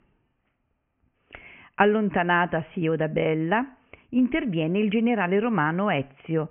Allontanata Sio sì, da Bella, interviene il generale romano Ezio